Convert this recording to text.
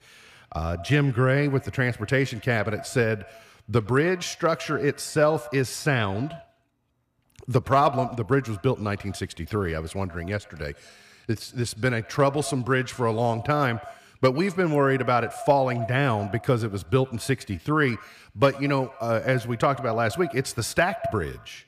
Uh, Jim Gray with the Transportation Cabinet said the bridge structure itself is sound. The problem, the bridge was built in 1963. I was wondering yesterday this's it's been a troublesome bridge for a long time, but we've been worried about it falling down because it was built in 63 but you know uh, as we talked about last week it's the stacked bridge